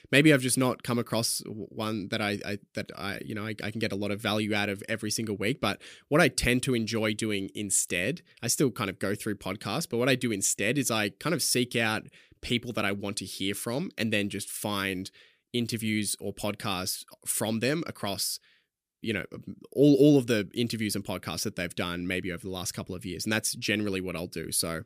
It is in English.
maybe I've just not come across one that I, I that I you know I, I can get a lot of value out of every single week but what I tend to enjoy doing instead I still kind of go through podcasts but what I do instead is I kind of seek out people that I want to hear from and then just find interviews or podcasts from them across, you know all all of the interviews and podcasts that they've done maybe over the last couple of years and that's generally what I'll do so